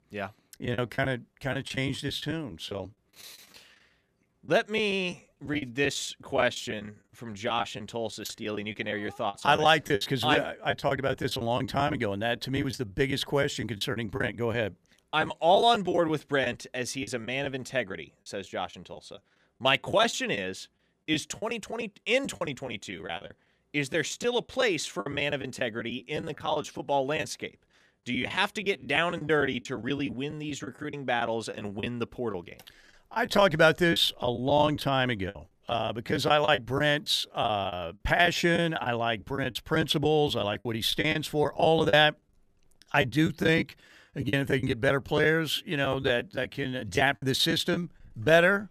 yeah, you know, kind of kind of changed his tune. So, let me read this question from Josh and Tulsa, Steele, and you can air your thoughts. on I it. I like this because I talked about this a long time ago, and that to me was the biggest question concerning Brent. Go ahead i'm all on board with brent as he is a man of integrity says josh in tulsa my question is is 2020 in 2022 rather is there still a place for a man of integrity in the college football landscape do you have to get down and dirty to really win these recruiting battles and win the portal game. i talked about this a long time ago uh, because i like brent's uh, passion i like brent's principles i like what he stands for all of that i do think. Again, if they can get better players, you know, that, that can adapt to the system better,